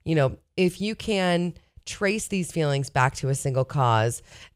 You know, if you can trace these feelings back to a single cause,